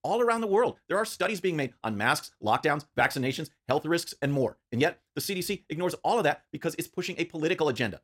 All around the world, there are studies being made on masks, lockdowns, vaccinations, health risks, and more. And yet, the CDC ignores all of that because it's pushing a political agenda.